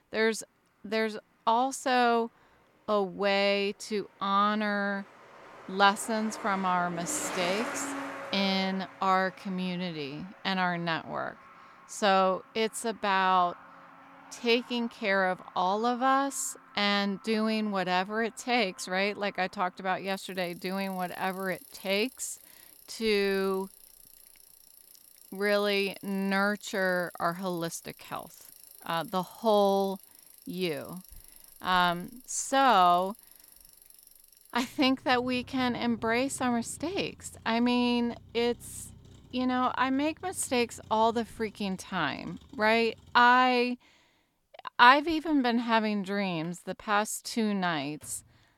there's there's also, a way to honor lessons from our mistakes in our community and our network. So, it's about taking care of all of us and doing whatever it takes, right? Like I talked about yesterday, doing whatever it takes to really nurture our holistic health, uh, the whole you. Um, so I think that we can embrace our mistakes. I mean, it's, you know, I make mistakes all the freaking time, right? I I've even been having dreams the past 2 nights